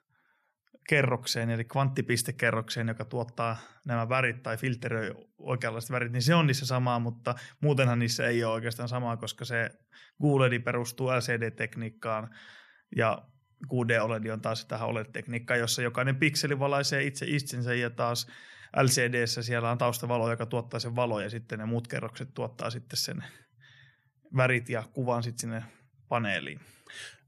kerrokseen, eli kvanttipistekerrokseen, joka tuottaa nämä värit tai filteröi oikeanlaiset värit, niin se on niissä samaa, mutta muutenhan niissä ei ole oikeastaan samaa, koska se Google perustuu LCD-tekniikkaan ja QD OLED on taas tähän oled tekniikka jossa jokainen pikseli valaisee itse itsensä ja taas LCDssä siellä on taustavalo, joka tuottaa sen valo ja sitten ne muut kerrokset tuottaa sitten sen värit ja kuvan sitten sinne paneeliin.